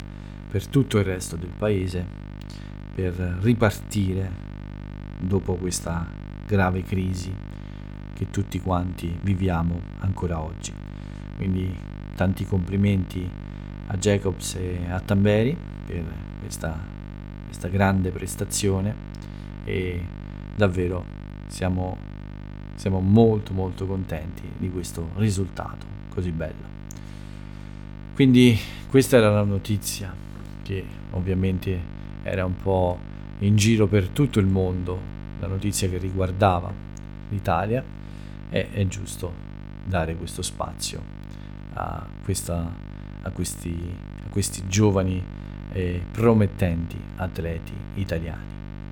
per tutto il resto del paese per ripartire dopo questa grave crisi. E tutti quanti viviamo ancora oggi. Quindi, tanti complimenti a Jacobs e a Tamberi per questa, questa grande prestazione. E davvero siamo, siamo molto, molto contenti di questo risultato così bello. Quindi, questa era la notizia che ovviamente era un po' in giro per tutto il mondo: la notizia che riguardava l'Italia è giusto dare questo spazio a, questa, a, questi, a questi giovani e promettenti atleti italiani.